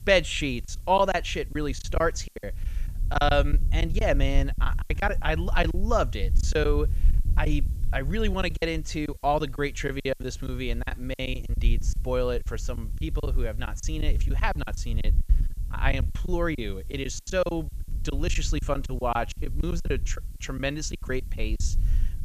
bed sheets all that shit really starts here um and yeah, man, I got it I, I loved it. So I I really want to get into all the great trivia of this movie, and that may indeed spoil it for some people who have not seen it. If you have not seen it. I implore you. It is so deliciously fun to watch. It moves at a tr- tremendously great pace.,